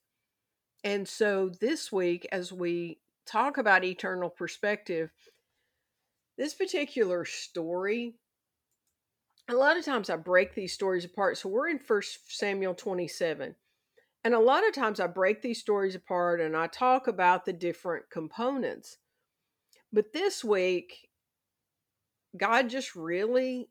and so this week as we talk about eternal perspective this particular story a lot of times i break these stories apart so we're in first samuel 27 and a lot of times i break these stories apart and i talk about the different components but this week god just really